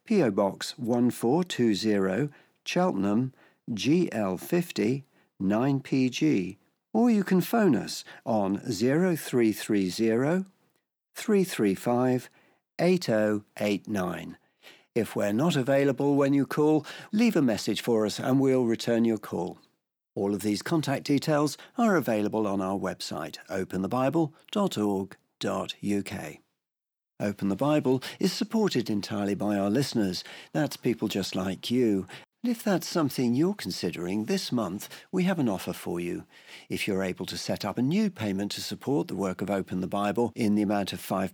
P.O. Box 1420, Cheltenham, GL50, 9PG. Or you can phone us on 0330 335 8089. If we're not available when you call, leave a message for us and we'll return your call. All of these contact details are available on our website, openthebible.org.uk. Open the Bible is supported entirely by our listeners. That's people just like you. And if that's something you're considering this month, we have an offer for you. If you're able to set up a new payment to support the work of Open the Bible in the amount of 5